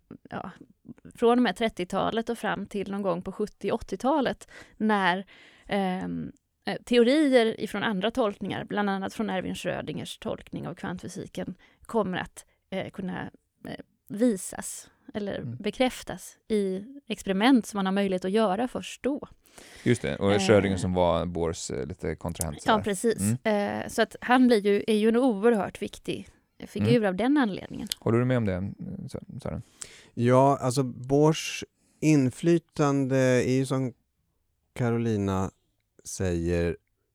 ja, från de 30-talet och fram till någon gång på 70-80-talet, när eh, teorier ifrån andra tolkningar, bland annat från Erwin Schrödingers tolkning av kvantfysiken, kommer att eh, kunna eh, visas eller bekräftas i experiment som man har möjlighet att göra först då. Just det, och Schrödinger som var Bors lite kontrahent. Sådär. Ja, precis. Mm. Så att han blir ju, är ju en oerhört viktig figur mm. av den anledningen. Håller du med om det, Sarah? Ja, alltså Bors inflytande är ju som Carolina säger